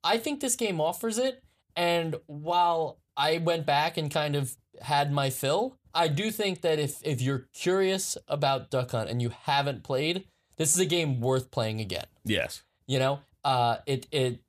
I think this game offers it. And while I went back and kind of had my fill, I do think that if if you're curious about Duck Hunt and you haven't played, this is a game worth playing again. Yes, you know, uh, it it